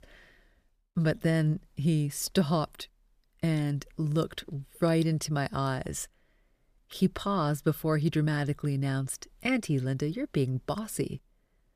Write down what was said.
But then he stopped and looked right into my eyes. He paused before he dramatically announced, Auntie Linda, you're being bossy.